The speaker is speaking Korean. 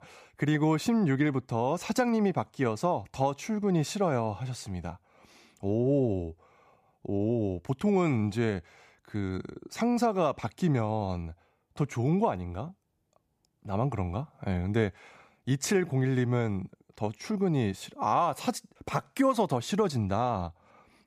그리고 16일부터 사장님이 바뀌어서 더 출근이 싫어요. 하셨습니다. 오, 오, 보통은 이제 그 상사가 바뀌면 더 좋은 거 아닌가? 나만 그런가? 예, 네, 근데 2701님은 더 출근이 싫어. 아, 사... 바뀌어서 더 싫어진다.